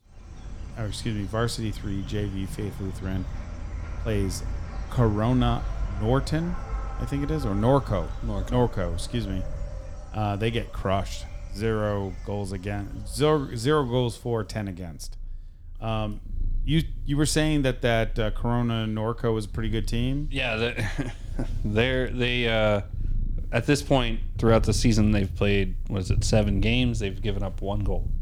or excuse me, varsity three JV Faith Lutheran plays Corona Norton, I think it is, or Norco. Norco. Norco, excuse me. Uh, they get crushed. Zero goals, against, zero, zero goals for 10 against. Um, you you were saying that that uh, Corona and Norco was a pretty good team. Yeah, they they uh, at this point throughout the season they've played was it seven games? They've given up one goal,